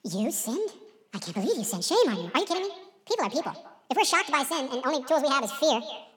you sinned? I can't believe you sinned. Shame on you. Are you kidding me? People are people. If we're shocked by sin and only tools we have is fear